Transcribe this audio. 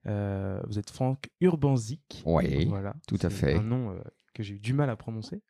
vous êtes Franck Urbanzik. Oui, Voilà. tout c'est à fait. Un nom, euh, que j'ai eu du mal à prononcer.